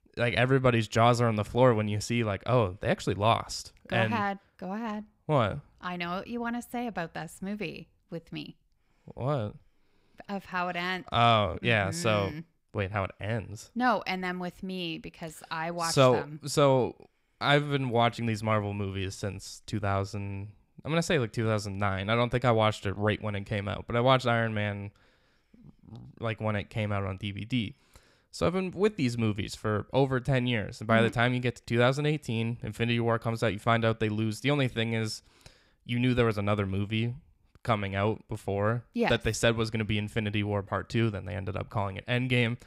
like everybody's jaws are on the floor when you see like oh they actually lost go and ahead go ahead what i know what you want to say about this movie with me what of how it ends. Oh, yeah. Mm-hmm. So, wait, how it ends? No, and then with me because I watched so, them. So, I've been watching these Marvel movies since 2000. I'm going to say like 2009. I don't think I watched it right when it came out, but I watched Iron Man like when it came out on DVD. So, I've been with these movies for over 10 years. And by mm-hmm. the time you get to 2018, Infinity War comes out, you find out they lose. The only thing is you knew there was another movie coming out before yes. that they said was going to be infinity war part two then they ended up calling it endgame